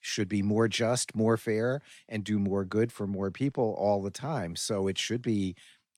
should be more just more fair and do more good for more people all the time so it should be